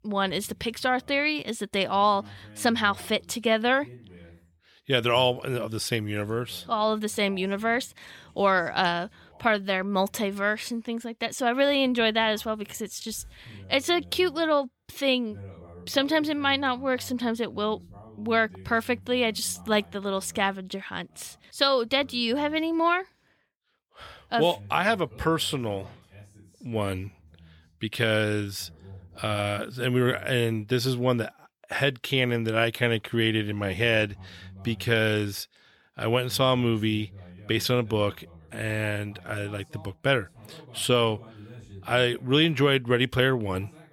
one, is the Pixar theory: is that they all somehow fit together. Yeah, they're all of the same universe. All of the same universe, or uh, part of their multiverse and things like that. So I really enjoy that as well because it's just it's a cute little thing. Sometimes it might not work. Sometimes it will work perfectly. I just like the little scavenger hunts. So, Dad, do you have any more? well i have a personal one because uh, and we were and this is one that head canon that i kind of created in my head because i went and saw a movie based on a book and i liked the book better so i really enjoyed ready player one